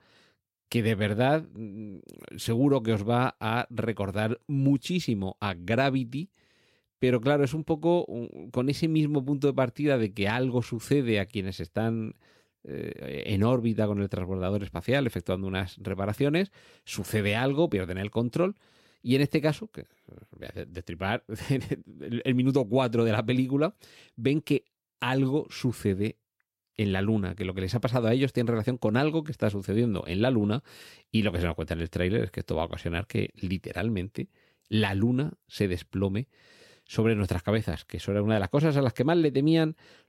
Que de verdad seguro que os va a recordar muchísimo a Gravity, pero claro, es un poco un, con ese mismo punto de partida de que algo sucede a quienes están eh, en órbita con el transbordador espacial, efectuando unas reparaciones, sucede algo, pierden el control, y en este caso, que voy a destripar, el minuto 4 de la película, ven que algo sucede en la luna, que lo que les ha pasado a ellos tiene relación con algo que está sucediendo en la luna y lo que se nos cuenta en el tráiler es que esto va a ocasionar que literalmente la luna se desplome sobre nuestras cabezas, que eso era una de las cosas a las que más le temían